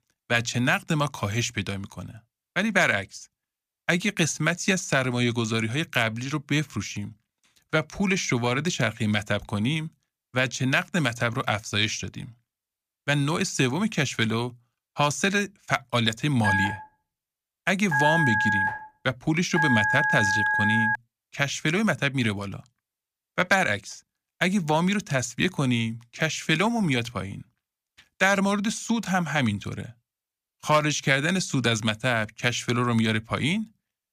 و چه نقد ما کاهش پیدا میکنه ولی برعکس اگه قسمتی از سرمایه گذاری های قبلی رو بفروشیم و پولش رو وارد شرخی مطب کنیم و چه نقد مطب رو افزایش دادیم و نوع سوم کشفلو حاصل فعالیت مالیه اگه وام بگیریم و پولش رو به مطب تزریق کنیم کشفلو مطب میره بالا و برعکس اگه وامی رو تصویه کنیم کشفلو و میاد پایین. در مورد سود هم همینطوره. خارج کردن سود از مطب کشفلو رو میاره پایین